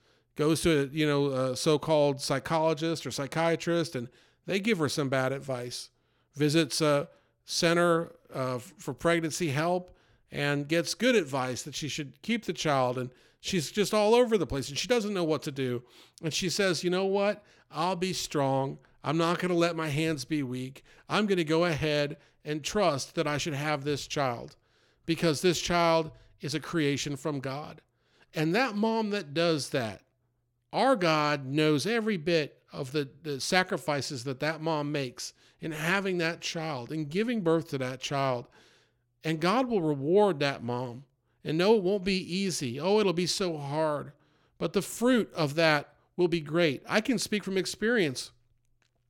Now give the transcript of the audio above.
goes to, a, you know, a so-called psychologist or psychiatrist and they give her some bad advice, visits a center, uh, for pregnancy help and gets good advice that she should keep the child. And she's just all over the place and she doesn't know what to do. And she says, you know what, I'll be strong. I'm not gonna let my hands be weak. I'm gonna go ahead and trust that I should have this child because this child is a creation from God. And that mom that does that, our God knows every bit of the, the sacrifices that that mom makes in having that child and giving birth to that child. And God will reward that mom. And no it won't be easy. Oh, it'll be so hard. But the fruit of that will be great. I can speak from experience.